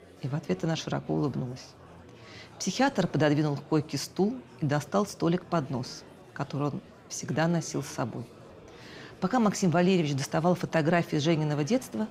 И в ответ она широко улыбнулась. Психиатр пододвинул к койке стул и достал столик под нос, который он всегда носил с собой. Пока Максим Валерьевич доставал фотографии из Жениного детства,